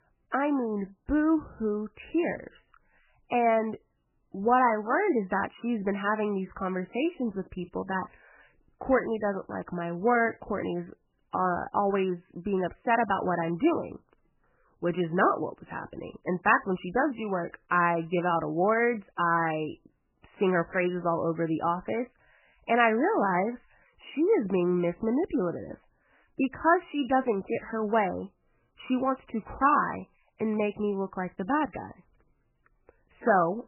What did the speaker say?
I mean, boo hoo tears. And what I learned is that she's been having these conversations with people that Courtney doesn't like my work. Courtney's uh, always being upset about what I'm doing, which is not what was happening. In fact, when she does do work, I give out awards, I sing her praises all over the office. And I realize she is being mismanipulative. Because she doesn't get her way, she wants to cry and make me look like the bad guy. So,